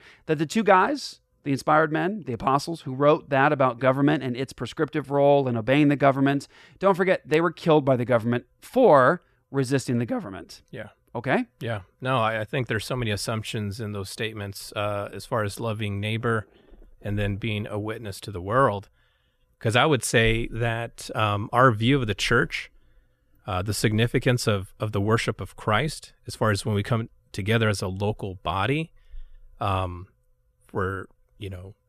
that the two guys the inspired men the apostles who wrote that about government and its prescriptive role in obeying the government don't forget they were killed by the government for resisting the government yeah okay yeah no i think there's so many assumptions in those statements uh, as far as loving neighbor and then being a witness to the world, because I would say that um, our view of the church, uh, the significance of, of the worship of Christ, as far as when we come together as a local body, um, you know